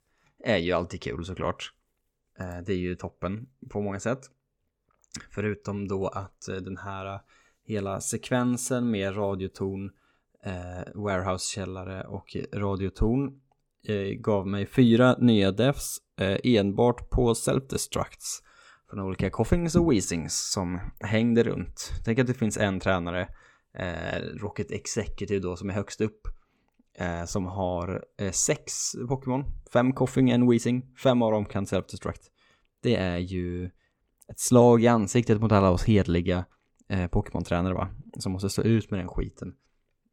är ju alltid kul såklart eh, det är ju toppen på många sätt förutom då att eh, den här hela sekvensen med eh, Warehouse källare och radiotorn eh, gav mig fyra nya devs eh, enbart på self-destructs från olika coffings och weezings som hängde runt. Tänk att det finns en tränare, Rocket Executive då, som är högst upp, som har sex Pokémon, fem Koffing och weezing, fem av dem kan self-destruct. Det är ju ett slag i ansiktet mot alla oss Pokémon-tränare va, som måste stå ut med den skiten.